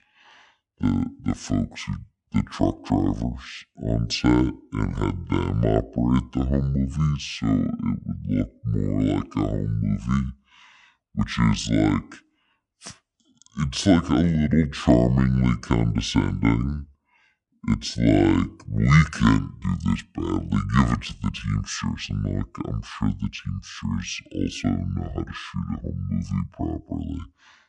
the the folks who the truck drivers on set, and had them operate the home movies so it would look more like a home movie, which is like it's like a little charmingly condescending. It's like, we can't do this badly. Give it to the Teamsters. And they like, I'm sure the Teamsters also know how to shoot a home movie properly.